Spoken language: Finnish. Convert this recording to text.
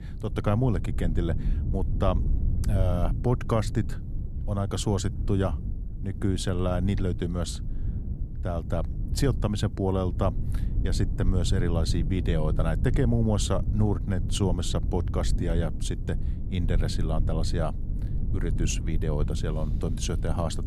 totta kai muillekin kentille, mutta äh, podcastit on aika suosittuja nykyisellään. Niitä löytyy myös täältä sijoittamisen puolelta ja sitten myös erilaisia videoita. Näitä tekee muun muassa Nordnet Suomessa podcastia ja sitten Inderesillä on tällaisia yritysvideoita, siellä on toimitusjohtajan